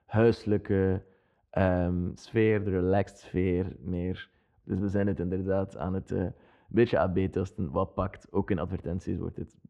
huiselijke um, sfeer. De relaxed sfeer, meer. Dus we zijn het inderdaad aan het. Uh, Beetje AB testen, wat pakt. Ook in advertenties wordt het